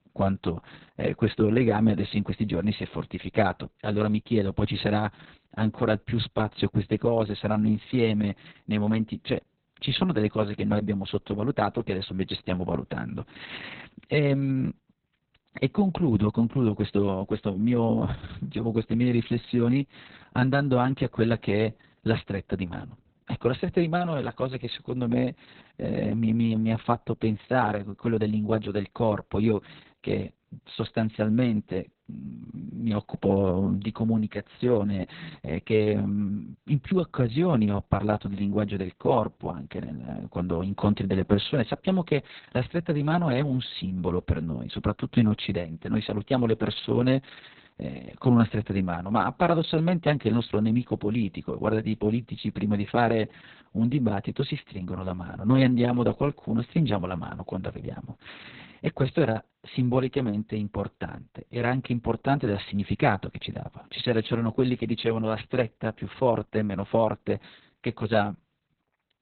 quanto eh, questo legame adesso in questi giorni si è fortificato. Allora mi chiedo, poi ci sarà ancora più spazio a queste cose, saranno insieme nei momenti... Cioè, ci sono delle cose che noi abbiamo sottovalutato, che adesso invece stiamo valutando. E, e concludo, concludo questo, questo mio, diciamo queste mie riflessioni andando anche a quella che è la stretta di mano. Ecco, la stretta di mano è la cosa che secondo me eh, mi, mi, mi ha fatto pensare, quello del linguaggio del corpo, io che sostanzialmente... Mi occupo di comunicazione, eh, che in più occasioni ho parlato di linguaggio del corpo, anche nel, quando incontri delle persone. Sappiamo che la stretta di mano è un simbolo per noi, soprattutto in Occidente. Noi salutiamo le persone eh, con una stretta di mano, ma paradossalmente anche il nostro nemico politico. Guardate, i politici prima di fare un dibattito si stringono la mano. Noi andiamo da qualcuno e stringiamo la mano quando arriviamo. E questo era simbolicamente importante, era anche importante dal significato che ci dava. C'erano quelli che dicevano la stretta più forte, meno forte, che cosa